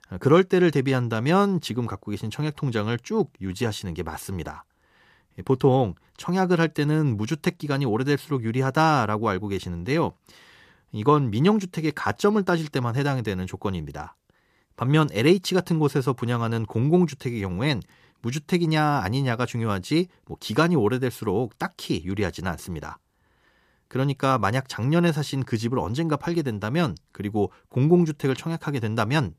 그럴 때를 대비한다면 지금 갖고 계신 청약통장을 쭉 유지하시는 게 맞습니다. 보통 청약을 할 때는 무주택 기간이 오래될수록 유리하다라고 알고 계시는데요. 이건 민영주택의 가점을 따질 때만 해당되는 조건입니다. 반면, LH 같은 곳에서 분양하는 공공주택의 경우엔 무주택이냐, 아니냐가 중요하지, 뭐 기간이 오래될수록 딱히 유리하지는 않습니다. 그러니까, 만약 작년에 사신 그 집을 언젠가 팔게 된다면, 그리고 공공주택을 청약하게 된다면,